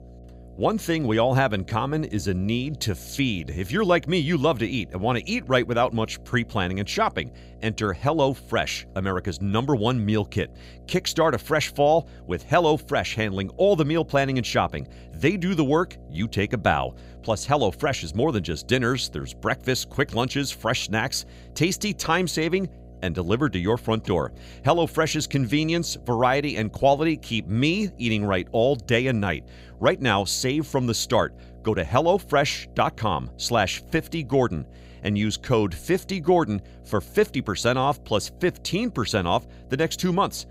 One thing we all have in common is a need to feed. If you're like me, you love to eat and want to eat right without much pre-planning and shopping. Enter Hello Fresh, America's number one meal kit. Kickstart a fresh fall with Hello Fresh handling all the meal planning and shopping. They do the work, you take a bow. Plus, Hello Fresh is more than just dinners. There's breakfast, quick lunches, fresh snacks, tasty, time-saving and delivered to your front door. HelloFresh's convenience, variety, and quality keep me eating right all day and night. Right now, save from the start. Go to HelloFresh.com slash 50Gordon and use code 50Gordon for 50% off plus 15% off the next two months.